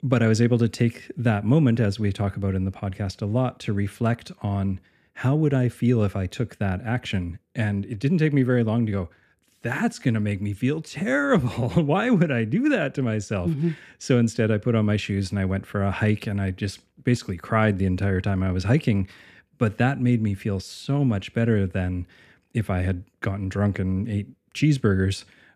but i was able to take that moment as we talk about in the podcast a lot to reflect on how would i feel if i took that action and it didn't take me very long to go that's going to make me feel terrible why would i do that to myself mm-hmm. so instead i put on my shoes and i went for a hike and i just basically cried the entire time i was hiking but that made me feel so much better than if i had gotten drunk and ate cheeseburgers